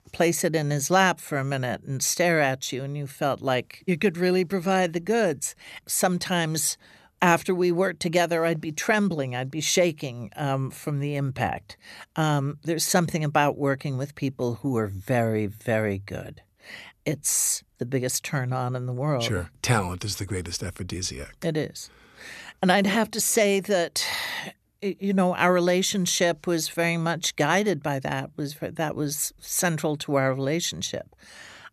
place it in his lap for a minute and stare at you. And you felt like you could really provide the goods. Sometimes after we worked together, I'd be trembling, I'd be shaking um, from the impact. Um, there's something about working with people who are very very good. It's the biggest turn on in the world. Sure, talent is the greatest aphrodisiac. It is, and I'd have to say that, you know, our relationship was very much guided by that. Was that was central to our relationship?